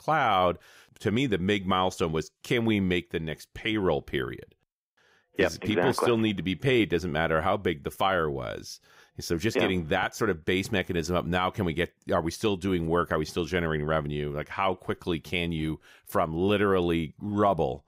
To me, the big milestone was can we make the next payroll period? Yep, people exactly. still need to be paid doesn't matter how big the fire was. And so just yep. getting that sort of base mechanism up now can we get are we still doing work are we still generating revenue like how quickly can you from literally rubble